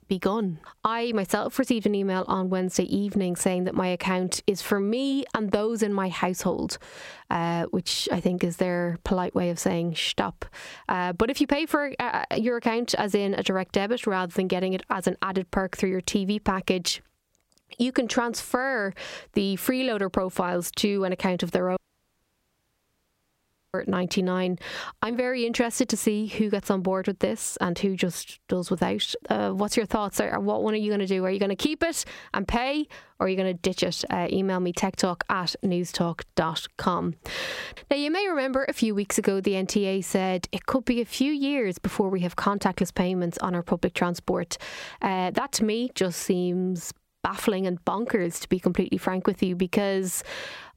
begun. I myself received an email on Wednesday evening saying that my account is for me and those in my household, uh, which I think is their polite way of saying stop. Uh, but if you pay for uh, your account as in a direct debit rather than getting it as an added perk through your TV package, you can transfer the freeloader profiles to an account of their own four i'm very interested to see who gets on board with this and who just does without. Uh, what's your thoughts what one are you going to do? are you going to keep it and pay or are you going to ditch it? Uh, email me techtalk at newstalk.com. now you may remember a few weeks ago the nta said it could be a few years before we have contactless payments on our public transport. Uh, that to me just seems. Baffling and bonkers, to be completely frank with you, because